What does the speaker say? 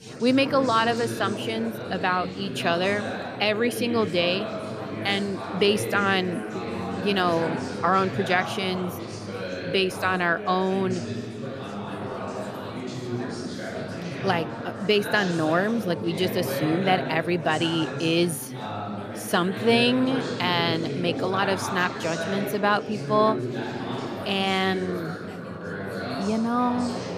we make a lot of assumptions about each other every single day. And based on, you know, our own projections, based on our own, like, based on norms, like, we just assume that everybody is something and make a lot of snap judgments about people. And, you know,